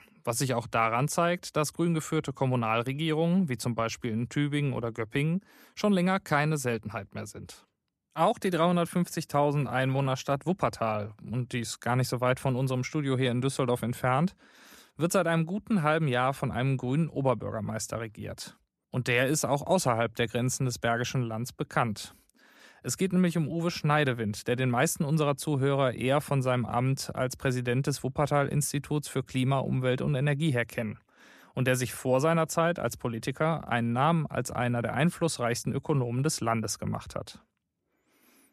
Was sich auch daran zeigt, dass grüngeführte Kommunalregierungen, wie zum Beispiel in Tübingen oder Göppingen, schon länger keine Seltenheit mehr sind. Auch die 350.000 Einwohnerstadt Wuppertal, und die ist gar nicht so weit von unserem Studio hier in Düsseldorf entfernt, wird seit einem guten halben Jahr von einem grünen Oberbürgermeister regiert. Und der ist auch außerhalb der Grenzen des Bergischen Landes bekannt. Es geht nämlich um Uwe Schneidewind, der den meisten unserer Zuhörer eher von seinem Amt als Präsident des Wuppertal-Instituts für Klima, Umwelt und Energie herkennen und der sich vor seiner Zeit als Politiker einen Namen als einer der einflussreichsten Ökonomen des Landes gemacht hat.